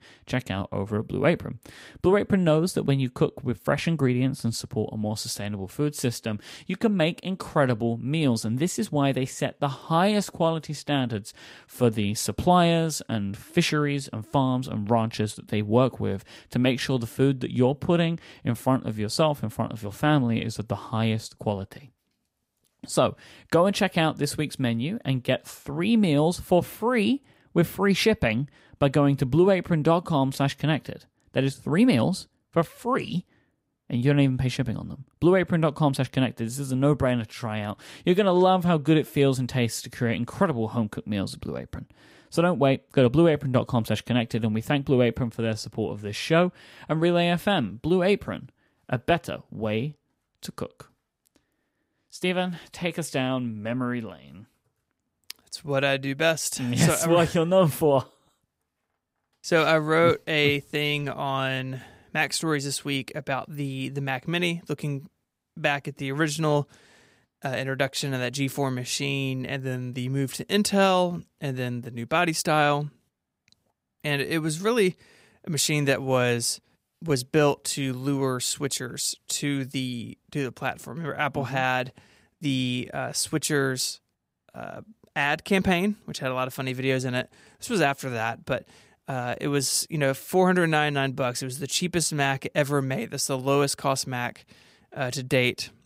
check out over at blue apron blue apron knows that when you cook with fresh ingredients and support a more sustainable food system you can make incredible meals and this is why they set the highest quality standards for the suppliers and fisheries and farms and ranches that they work with to make sure the food that you're putting in front of yourself in front of your family is of the highest quality so go and check out this week's menu and get three meals for free with free shipping by going to blueapron.com slash connected that is three meals for free and you don't even pay shipping on them blueapron.com slash connected this is a no-brainer to try out you're going to love how good it feels and tastes to create incredible home cooked meals at blue apron so don't wait go to blueapron.com slash connected and we thank blue apron for their support of this show and relay fm blue apron a better way to cook Stephen, take us down memory lane. That's what I do best. That's mm, yes, so, what well, like you're known for. So I wrote a thing on Mac stories this week about the the Mac Mini, looking back at the original uh, introduction of that G four machine, and then the move to Intel, and then the new body style. And it was really a machine that was was built to lure switchers to the to the platform Remember Apple mm-hmm. had the uh, switchers uh, ad campaign, which had a lot of funny videos in it. This was after that, but uh, it was you know four hundred and ninety nine bucks. It was the cheapest Mac ever made. That's the lowest cost Mac uh, to date,